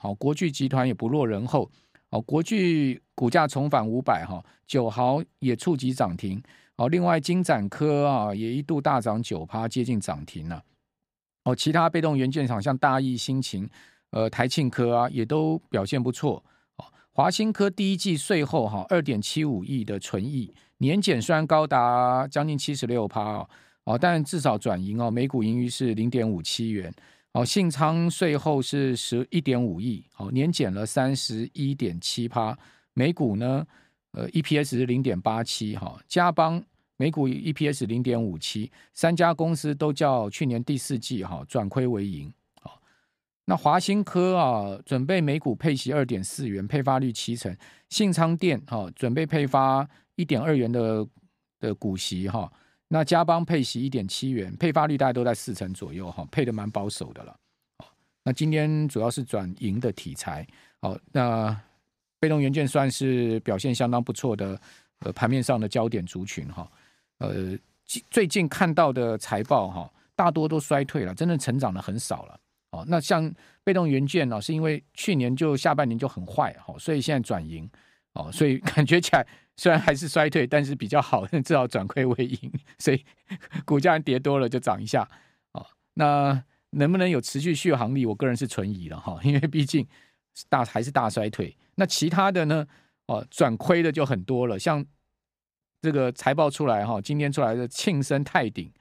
好、哦，国巨集团也不落人后，哦，国巨股价重返五百哈九毫也触及涨停。哦，另外金展科啊，也一度大涨九趴，接近涨停了、啊。哦，其他被动元件好像大意心情。呃，台庆科啊，也都表现不错。哦、华兴科第一季税后哈二点七五亿的存益，年减虽然高达将近七十六趴哦，哦，但至少转盈哦，每股盈余是零点五七元。哦，信昌税后是十一点五亿，哦，年减了三十一点七趴，每股呢，呃，EPS 是零点八七哈。邦每股 EPS 零点五七，三家公司都叫去年第四季哈、哦、转亏为盈。那华兴科啊，准备每股配息二点四元，配发率七成；信昌电哈，准备配发一点二元的的股息哈、哦。那加邦配息一点七元，配发率大概都在四成左右哈、哦，配的蛮保守的了。那今天主要是转盈的题材。好，那被动元件算是表现相当不错的，呃，盘面上的焦点族群哈、哦。呃，最近看到的财报哈、哦，大多都衰退了，真的成长的很少了。哦，那像被动元件呢，是因为去年就下半年就很坏哈，所以现在转盈哦，所以感觉起来虽然还是衰退，但是比较好，至少转亏为盈，所以股价跌多了就涨一下哦。那能不能有持续续航力，我个人是存疑的哈，因为毕竟大还是大衰退。那其他的呢，哦，转亏的就很多了，像这个财报出来哈，今天出来的庆生泰鼎